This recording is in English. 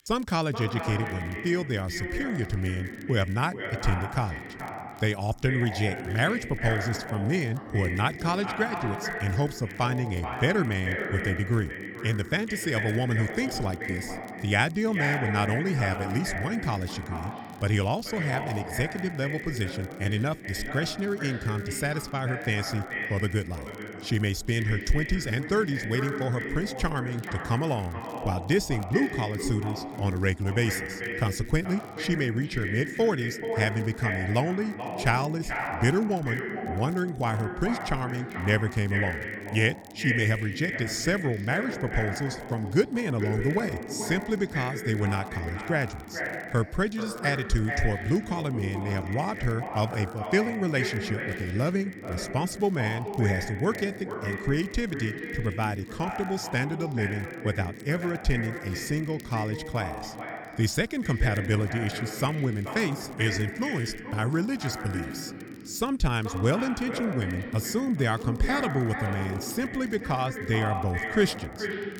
Some college educated women feel they are superior to men who have not attended college. They often reject marriage proposals from men who are not college graduates in hopes of finding a better man with a degree. In the fantasy of a woman who thinks like this, the ideal man would not only have at least one college degree, but he'll also have an executive level position and enough discretionary income to satisfy her fancy for the good life. She may spend her 20s and 30s waiting for her Prince Charming to come along while dissing blue collar suitors on a regular basis. Consequently, she may reach her mid 40s having become a lonely, childless, bitter woman wondering why her Prince Charming never came along. Yet, she may have rejected several marriage proposals from good men along the way simply because they were not college graduates. Her prejudiced attitude toward blue collar men may have robbed her of a fulfilling relationship with a loving, responsible man who has the work ethic and creativity to provide a comfortable standard of living without ever attending a single college class. The second compatibility issue some women face is influenced by religious beliefs. Sometimes, well intentioned women assume they are compatible with a man simply because they are both Christians.